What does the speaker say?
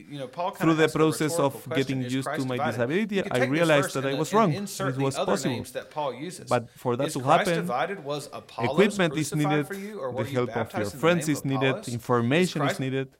through the process of getting used to my disability, I realised that I was wrong and it was possible. But for that to happen, equipment is needed, the help of your friends is needed, information is needed.